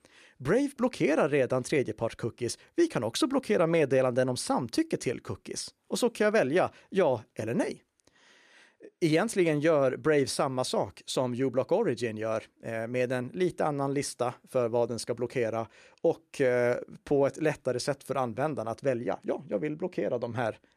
Brave blockerar redan tredjepart cookies. Vi kan också blockera meddelanden om samtycke till cookies och så kan jag välja ja eller nej. Egentligen gör Brave samma sak som Ublock Origin gör med en lite annan lista för vad den ska blockera och på ett lättare sätt för användarna att välja. Ja, jag vill blockera de här